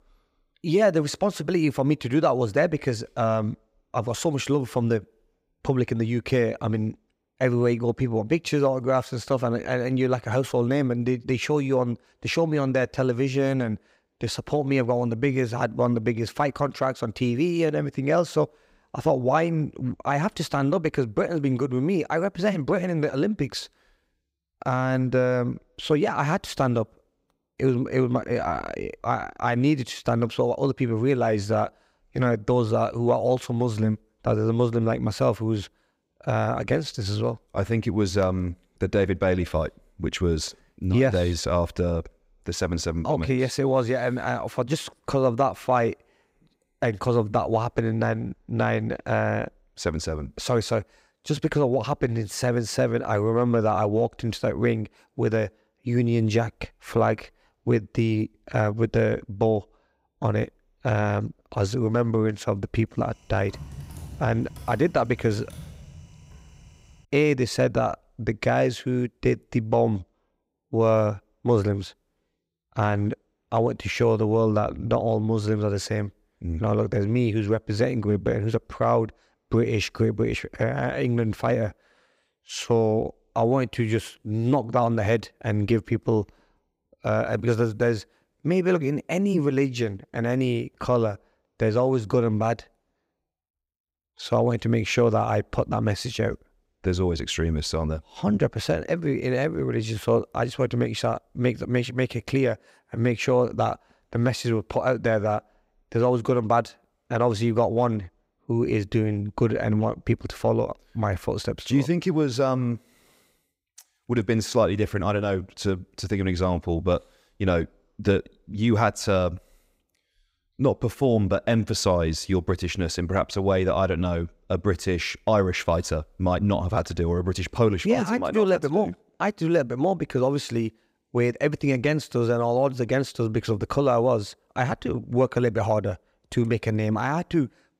Yeah, the responsibility for me to do that was there because um, I've got so much love from the public in the UK. I mean, everywhere you go, people want pictures, autographs and stuff, and and, and you're like a household name and they, they show you on they show me on their television and they support me, I've got one of the biggest had one of the biggest fight contracts on TV and everything else. So I thought, why I have to stand up because Britain's been good with me. I represent Britain in the Olympics, and um, so yeah, I had to stand up. It was it was my, I, I I needed to stand up so other people realize that you know those that, who are also Muslim that there's a Muslim like myself who's uh, against this as well. I think it was um, the David Bailey fight, which was not yes. days after. The seven seven okay comments. yes it was yeah and uh, for just because of that fight and because of that what happened in nine nine uh seven seven sorry so just because of what happened in seven seven i remember that i walked into that ring with a union jack flag with the uh, with the ball on it um as a remembrance of the people that died and i did that because a they said that the guys who did the bomb were muslims and I want to show the world that not all Muslims are the same. Mm. Now look, there's me who's representing Great Britain, who's a proud British, Great British, uh, England fighter. So I want to just knock down the head and give people, uh, because there's, there's maybe look in any religion and any colour, there's always good and bad. So I want to make sure that I put that message out. There's always extremists on there. Hundred percent. Every in every religion. thought so I just wanted to make sure, make that make make it clear, and make sure that the message was put out there that there's always good and bad, and obviously you've got one who is doing good and want people to follow my footsteps. Do you up. think it was um, would have been slightly different? I don't know to to think of an example, but you know that you had to not perform but emphasise your Britishness in perhaps a way that I don't know. A British Irish fighter might not have had to do or a British Polish fighter yeah, I had might to do have a little, had to little bit do. more. I had to do a little bit more because obviously with everything against us and all odds against us because of the color I was, I had to work a little bit harder to make a name. I had to